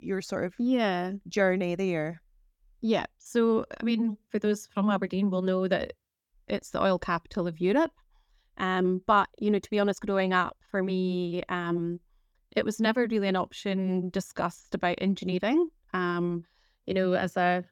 your sort of yeah journey there yeah so I mean for those from Aberdeen will know that it's the oil capital of Europe um but you know to be honest growing up for me um it was never really an option discussed about engineering um, you know as a i